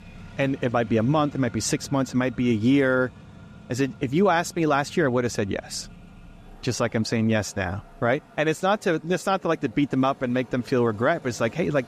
And it might be a month, it might be six months, it might be a year. I it if you asked me last year, I would have said yes. Just like I'm saying yes now, right? And it's not to it's not to like to beat them up and make them feel regret, but it's like, hey,